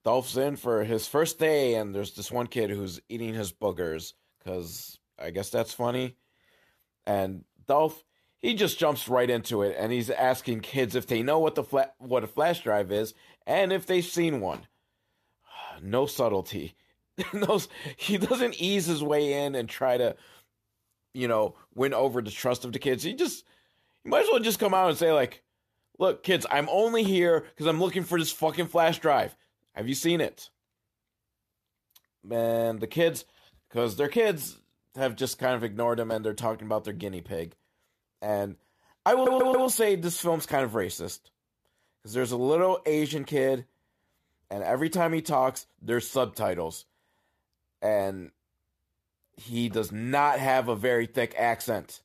Dolph's in for his first day, and there's this one kid who's eating his boogers because I guess that's funny. And Dolph he just jumps right into it and he's asking kids if they know what the fla- what a flash drive is and if they've seen one. no subtlety. Those, he doesn't ease his way in and try to you know win over the trust of the kids he just he might as well just come out and say like look kids i'm only here because i'm looking for this fucking flash drive have you seen it man the kids because their kids have just kind of ignored him and they're talking about their guinea pig and i will say this film's kind of racist because there's a little asian kid and every time he talks there's subtitles and he does not have a very thick accent.